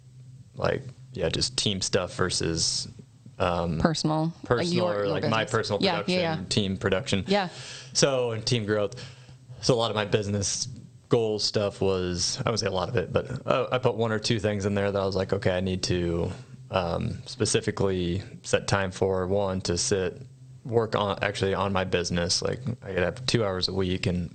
like yeah, just team stuff versus um, personal, personal like, your, your or like my personal production, yeah, yeah, yeah. team production. Yeah. So in team growth, so a lot of my business goal stuff was I would say a lot of it, but uh, I put one or two things in there that I was like, okay, I need to um, specifically set time for one to sit work on actually on my business like I get have 2 hours a week and